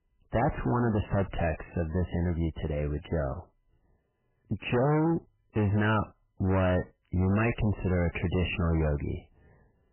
That's one of the subtexts of this interview today with Joe. Joe is not what you might consider a traditional yogi,